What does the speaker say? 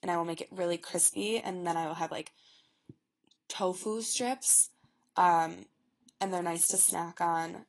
and I will make it really crispy and then I will have like tofu strips. Um, and they're nice to snack on.